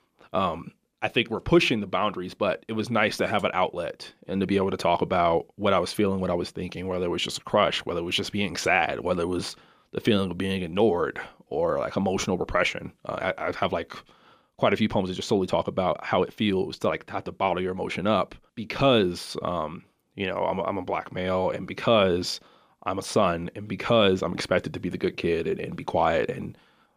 um, i think we're pushing the boundaries but it was nice to have an outlet and to be able to talk about what i was feeling what i was thinking whether it was just a crush whether it was just being sad whether it was the feeling of being ignored or like emotional repression uh, I, I have like quite a few poems that just solely talk about how it feels to like have to bottle your emotion up because um you know I'm, I'm a black male and because i'm a son and because i'm expected to be the good kid and, and be quiet and